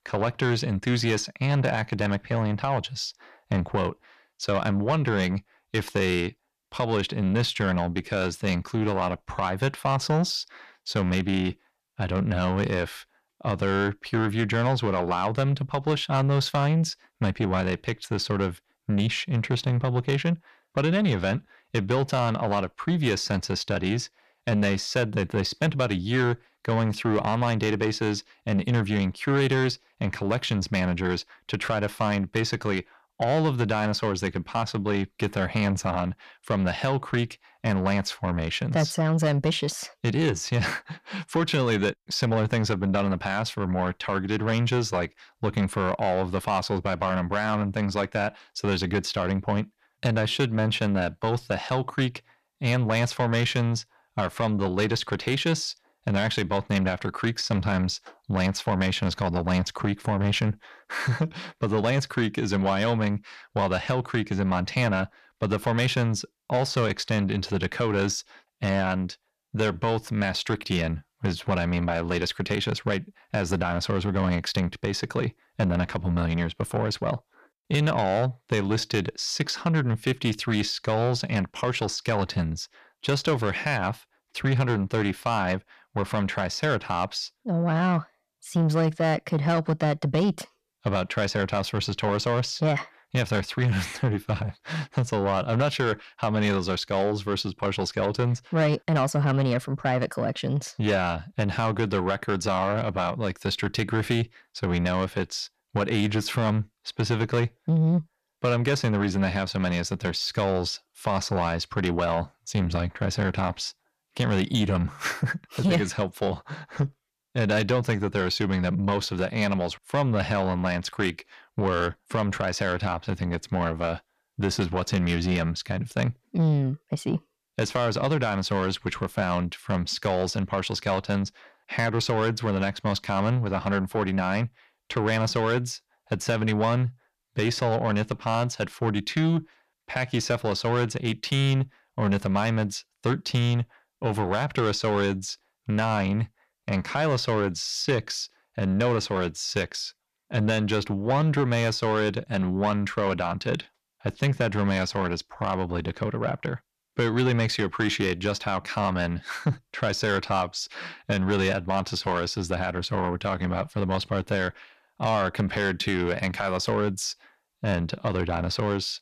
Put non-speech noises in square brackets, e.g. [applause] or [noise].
collectors enthusiasts and academic paleontologists end quote so i'm wondering if they published in this journal because they include a lot of private fossils so maybe i don't know if other peer-reviewed journals would allow them to publish on those finds might be why they picked this sort of niche interesting publication but in any event it built on a lot of previous census studies and they said that they spent about a year going through online databases and interviewing curators and collections managers to try to find basically all of the dinosaurs they could possibly get their hands on from the Hell Creek and Lance formations. That sounds ambitious. It is, yeah. Fortunately, [laughs] that similar things have been done in the past for more targeted ranges like looking for all of the fossils by Barnum Brown and things like that, so there's a good starting point. And I should mention that both the Hell Creek and Lance formations are from the latest Cretaceous, and they're actually both named after creeks. Sometimes Lance Formation is called the Lance Creek Formation. [laughs] but the Lance Creek is in Wyoming, while the Hell Creek is in Montana. But the formations also extend into the Dakotas, and they're both Maastrichtian, is what I mean by latest Cretaceous, right as the dinosaurs were going extinct, basically, and then a couple million years before as well. In all, they listed 653 skulls and partial skeletons. Just over half, 335, were from Triceratops. Oh, wow. Seems like that could help with that debate. About Triceratops versus Taurosaurus? Yeah. Yeah, if there are 335, that's a lot. I'm not sure how many of those are skulls versus partial skeletons. Right. And also how many are from private collections. Yeah. And how good the records are about like the stratigraphy. So we know if it's what age it's from specifically. Mm-hmm. But I'm guessing the reason they have so many is that their skulls fossilize pretty well. Seems like Triceratops can't really eat them. [laughs] I think [yeah]. it's helpful. [laughs] and I don't think that they're assuming that most of the animals from the Hell and Lance Creek were from Triceratops. I think it's more of a this is what's in museums kind of thing. Mm, I see. As far as other dinosaurs, which were found from skulls and partial skeletons, hadrosaurids were the next most common with 149. Tyrannosaurids had 71. Basal ornithopods had 42. Pachycephalosaurids, 18. Ornithomimids thirteen, oviraptorosaurids nine, ankylosaurids six, and notosaurids, six, and then just one dromaeosaurid and one troodontid. I think that dromaeosaurid is probably Dakota Raptor, but it really makes you appreciate just how common [laughs] triceratops and really Edmontosaurus is the hadrosaur we're talking about for the most part. There are compared to ankylosaurids and other dinosaurs